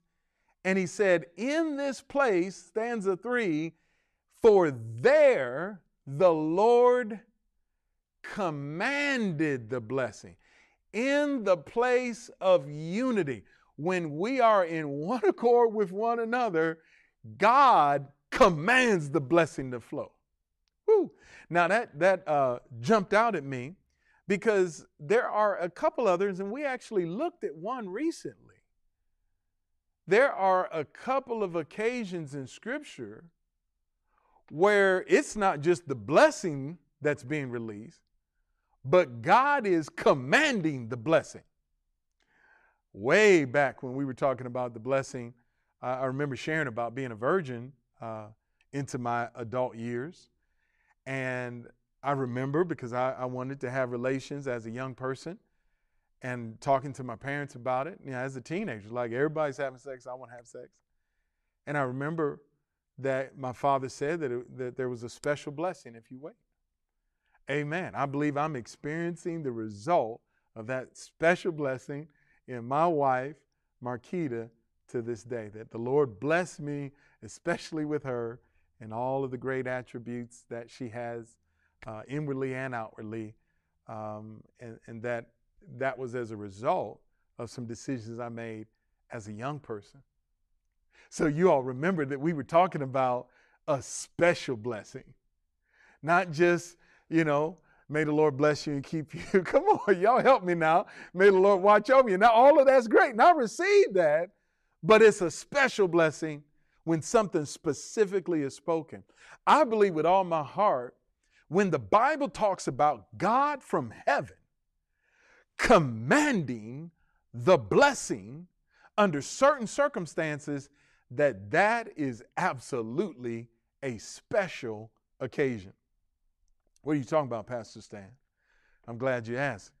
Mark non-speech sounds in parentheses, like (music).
and he said in this place stands a 3 for there the Lord commanded the blessing in the place of unity. When we are in one accord with one another, God commands the blessing to flow. Woo. Now that that uh, jumped out at me because there are a couple others, and we actually looked at one recently. There are a couple of occasions in Scripture. Where it's not just the blessing that's being released, but God is commanding the blessing. Way back when we were talking about the blessing, I, I remember sharing about being a virgin uh, into my adult years. And I remember because I, I wanted to have relations as a young person and talking to my parents about it, you know, as a teenager, like everybody's having sex, I want to have sex. And I remember. That my father said that, it, that there was a special blessing if you wait, Amen. I believe I'm experiencing the result of that special blessing in my wife, Marquita, to this day. That the Lord blessed me especially with her and all of the great attributes that she has, uh, inwardly and outwardly, um, and, and that that was as a result of some decisions I made as a young person. So, you all remember that we were talking about a special blessing, not just, you know, may the Lord bless you and keep you. (laughs) Come on, y'all help me now. May the Lord watch over you. Now, all of that's great, and I received that, but it's a special blessing when something specifically is spoken. I believe with all my heart, when the Bible talks about God from heaven commanding the blessing under certain circumstances that that is absolutely a special occasion what are you talking about pastor stan i'm glad you asked